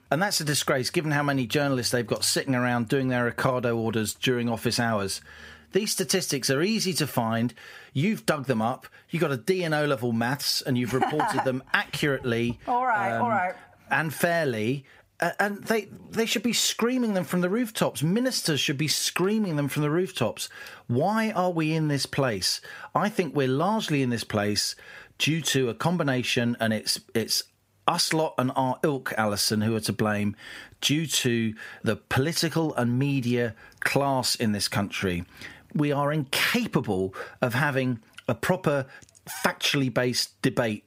And that's a disgrace given how many journalists they've got sitting around doing their Ricardo orders during office hours. These statistics are easy to find. You've dug them up. You've got a O level maths and you've reported them accurately all right, um, all right. and fairly. And they—they they should be screaming them from the rooftops. Ministers should be screaming them from the rooftops. Why are we in this place? I think we're largely in this place due to a combination, and it's—it's it's us lot and our ilk, Alison, who are to blame. Due to the political and media class in this country, we are incapable of having a proper. Factually based debate